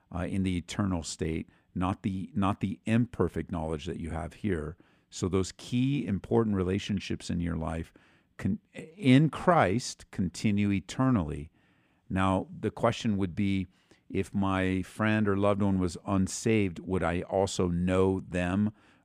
uh, in the eternal state, not the, not the imperfect knowledge that you have here. So, those key, important relationships in your life con- in Christ continue eternally. Now, the question would be if my friend or loved one was unsaved, would I also know them